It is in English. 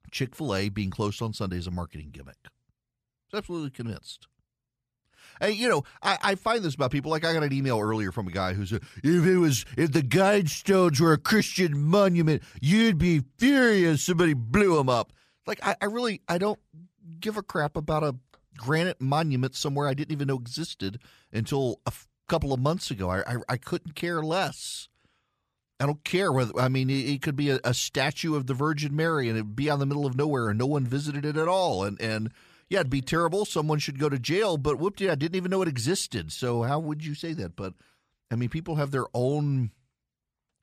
Chick fil A being closed on Sunday is a marketing gimmick. He's absolutely convinced. Hey, you know, I, I find this about people. Like, I got an email earlier from a guy who said, "If it was if the guidestones were a Christian monument, you'd be furious." Somebody blew them up. Like, I, I really, I don't give a crap about a granite monument somewhere I didn't even know existed until a f- couple of months ago. I, I I couldn't care less. I don't care whether. I mean, it, it could be a, a statue of the Virgin Mary, and it'd be on the middle of nowhere, and no one visited it at all, and and. Yeah, it'd be terrible. Someone should go to jail, but whoop-dee- yeah, I didn't even know it existed. So how would you say that? But I mean, people have their own